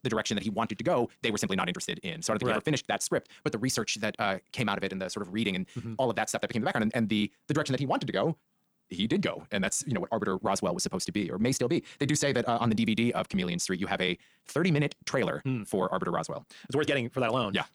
the direction that he wanted to go, they were simply not interested in. So I don't think right. he ever finished that script, but the research that uh Came out of it, and the sort of reading and mm-hmm. all of that stuff that became the background, and and the the direction that he wanted to go, he did go, and that's you know what Arbiter Roswell was supposed to be or may still be. They do say that uh, on the DVD of Chameleon Street, you have a thirty minute trailer mm. for Arbiter Roswell. It's worth getting for that alone. Yeah,